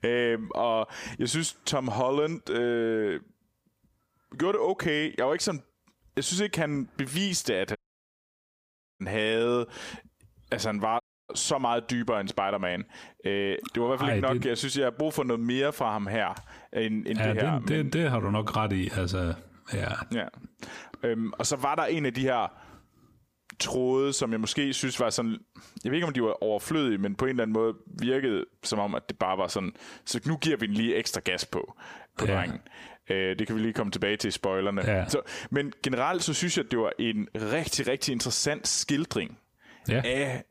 Æh, og jeg synes, Tom Holland øh, gjorde det okay. Jeg var ikke sådan. Jeg synes ikke, han beviste, at han havde. Altså, han var så meget dybere end Spider-Man. Æh, det var i hvert fald ikke det... nok. Jeg synes, jeg har brug for noget mere fra ham her. End, end ja, det, her. Den, Men, den, det har du nok ret i, altså. Ja. ja. Øh, og så var der en af de her tråde, som jeg måske synes var sådan. Jeg ved ikke om de var overflødige, men på en eller anden måde virkede som om at det bare var sådan. Så nu giver vi en lige ekstra gas på. på yeah. drengen. Æ, det kan vi lige komme tilbage til i spoilerne. Yeah. Så, men generelt så synes jeg at det var en rigtig rigtig interessant skildring yeah. af